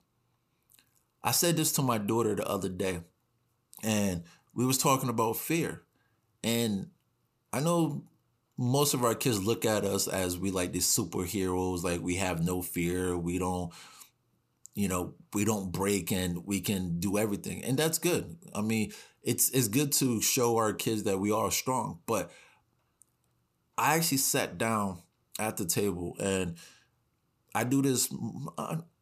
i said this to my daughter the other day and we was talking about fear and i know most of our kids look at us as we like these superheroes like we have no fear, we don't you know, we don't break and we can do everything. And that's good. I mean, it's it's good to show our kids that we are strong, but I actually sat down at the table and I do this